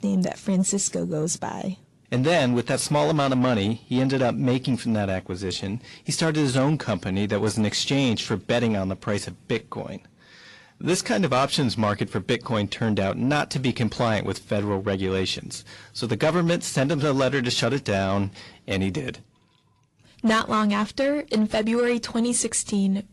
that Francisco goes by. And then with that small amount of money he ended up making from that acquisition, he started his own company that was an exchange for betting on the price of Bitcoin. This kind of options market for Bitcoin turned out not to be compliant with federal regulations. So the government sent him a letter to shut it down, and he did. Not long after, in February